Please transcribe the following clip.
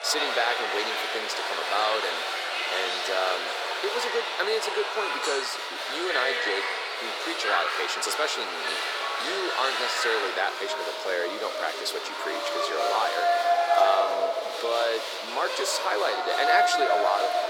sitting back and waiting for things to come about and and um, it was a good i mean it's a good point because you and i jake we preach a lot of patience, especially me. You aren't necessarily that patient of a player. You don't practice what you preach because you're a liar. True. Um, but Mark just highlighted it, and actually, a lot of